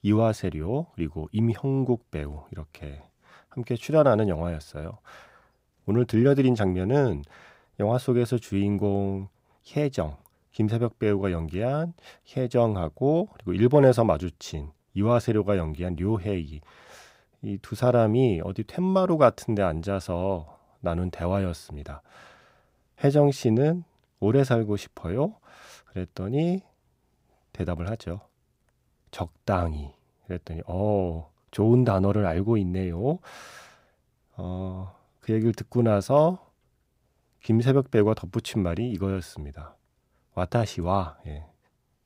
이화세리오 그리고 임형국 배우 이렇게 함께 출연하는 영화였어요. 오늘 들려드린 장면은 영화 속에서 주인공 혜정 김세벽 배우가 연기한 혜정하고 그리고 일본에서 마주친 이화세료가 연기한 류헤희이두 사람이 어디 툇마루 같은 데 앉아서 나눈 대화였습니다 혜정씨는 오래 살고 싶어요 그랬더니 대답을 하죠 적당히 그랬더니 어 좋은 단어를 알고 있네요 어, 그 얘기를 듣고 나서 김새벽배우가 덧붙인 말이 이거였습니다 와타시와